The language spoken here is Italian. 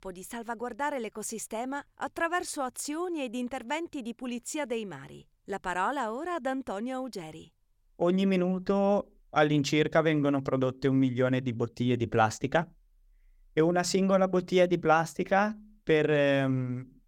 di salvaguardare l'ecosistema attraverso azioni ed interventi di pulizia dei mari. La parola ora ad Antonio Augeri. Ogni minuto all'incirca vengono prodotte un milione di bottiglie di plastica e una singola bottiglia di plastica per